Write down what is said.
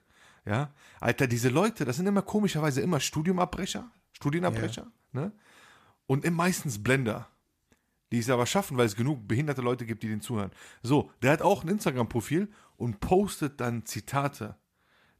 Ja. Alter, diese Leute, das sind immer komischerweise immer Studiumabbrecher, Studienabbrecher ja. ne? und meistens Blender, die es aber schaffen, weil es genug behinderte Leute gibt, die den zuhören. So, der hat auch ein Instagram-Profil und postet dann Zitate,